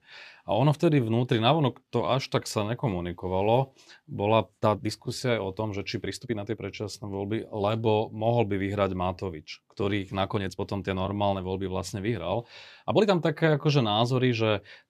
A ono vtedy vnútri, navonok to až tak sa nekomunikovalo, bola tá diskusia aj o tom, že či pristúpiť na tie predčasné voľby, lebo mohol by vyhrať Matovič, ktorý ich nakoniec potom tie normálne voľby vlastne vyhral. A boli tam také akože názory, že